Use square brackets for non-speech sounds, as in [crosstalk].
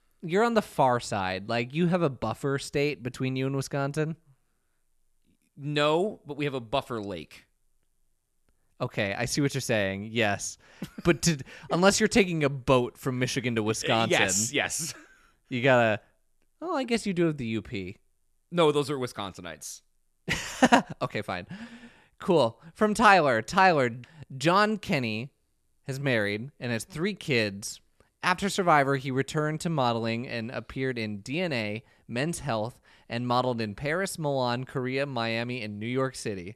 you're on the far side. Like, you have a buffer state between you and Wisconsin? No, but we have a buffer lake. Okay, I see what you're saying. Yes. [laughs] but to, unless you're taking a boat from Michigan to Wisconsin. Uh, yes, yes. [laughs] you got to. Oh, I guess you do have the UP. No, those are Wisconsinites. [laughs] okay, fine. Cool. From Tyler. Tyler, John Kenny. Has married and has three kids. After Survivor, he returned to modeling and appeared in DNA, Men's Health, and modeled in Paris, Milan, Korea, Miami, and New York City.